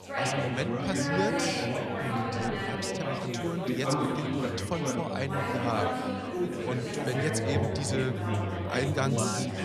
was im Moment passiert mit diesen Herbsttemperaturen, die jetzt beginnen, mit von vor einem Jahr. Und wenn jetzt eben diese eingangs